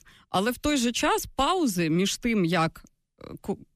але в той же час паузи між тим, як